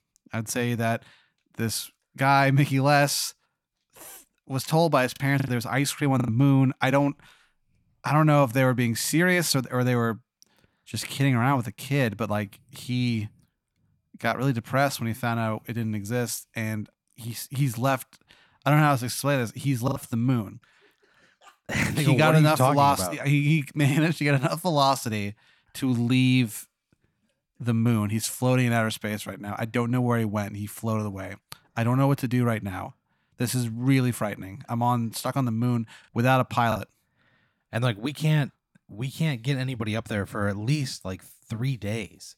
I'd say that this guy, Mickey less th- was told by his parents that there was ice cream on the moon. I don't, I don't know if they were being serious or, or they were just kidding around with the kid, but like he got really depressed when he found out it didn't exist. And he's, he's left. I don't know how to explain this. He's left the moon. he so got enough velocity he, he managed to get enough velocity to leave the moon. He's floating in outer space right now. I don't know where he went. He floated away. I don't know what to do right now. This is really frightening. I'm on stuck on the moon without a pilot. And like we can't we can't get anybody up there for at least like 3 days.